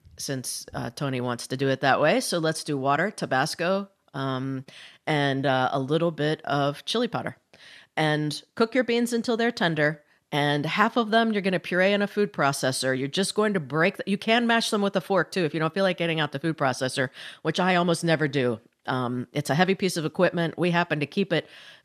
since uh, Tony wants to do it that way. So let's do water, Tabasco, um, and uh, a little bit of chili powder and cook your beans until they're tender and half of them you're gonna puree in a food processor you're just going to break the, you can mash them with a fork too if you don't feel like getting out the food processor which i almost never do um, it's a heavy piece of equipment we happen to keep it